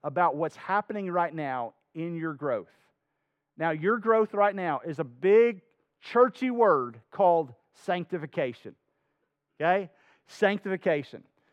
about what's happening right now in your growth. Now, your growth right now is a big churchy word called sanctification. Okay? Sanctification.